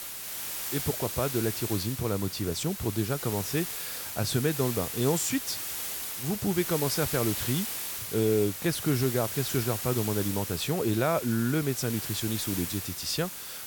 et pourquoi pas de la tyrosine pour la motivation, pour déjà commencer à se mettre dans le bain. Et ensuite. Vous pouvez commencer à faire le tri. Euh, qu'est-ce que je garde, qu'est-ce que je ne garde pas dans mon alimentation Et là, le médecin nutritionniste ou le diététicien